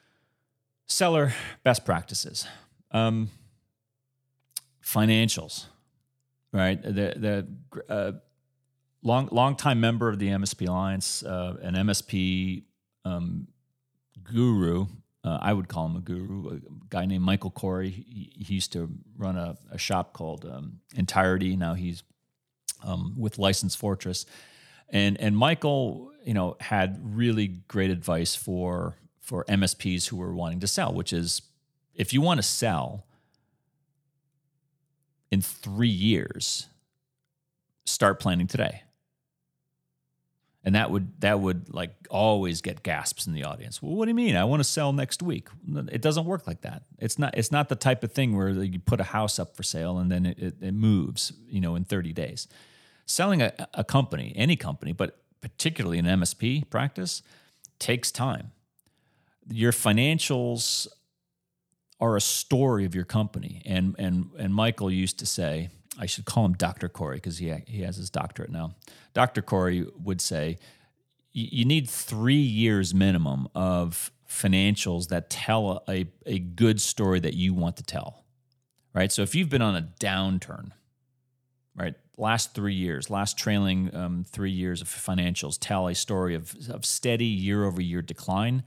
Seller best practices, um, financials, right? The, the uh, long longtime member of the MSP Alliance, uh, an MSP um, guru. Uh, i would call him a guru a guy named michael corey he, he used to run a, a shop called um, entirety now he's um, with licensed fortress and and michael you know had really great advice for, for msps who were wanting to sell which is if you want to sell in three years start planning today and that would that would like always get gasps in the audience. Well, what do you mean? I want to sell next week. It doesn't work like that. It's not, it's not the type of thing where you put a house up for sale and then it, it moves, you know, in 30 days. Selling a, a company, any company, but particularly an MSP practice, takes time. Your financials are a story of your company. and and, and Michael used to say I should call him Dr. Corey because he, he has his doctorate now. Dr. Corey would say you need three years minimum of financials that tell a, a, a good story that you want to tell, right? So if you've been on a downturn, right? Last three years, last trailing um, three years of financials tell a story of, of steady year over year decline.